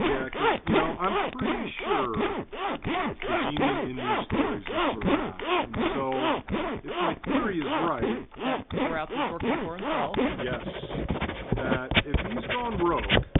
Yeah, because, you know, I'm pretty sure. The demon in these stories is Sarath. And so, if my theory is right. That Sarath is working for himself. Yes. That if he's gone rogue,